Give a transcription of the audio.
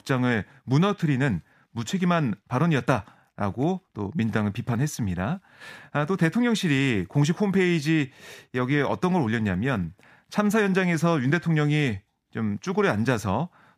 무너뜨리는 무책임한 발언이었다라고 또 민당을 비판했습니다. 아또 대통령실이 공식 홈페이지 여기에 어떤 걸 올렸냐면 참사 현장에서 윤 대통령이 좀 쭈그려 앉아서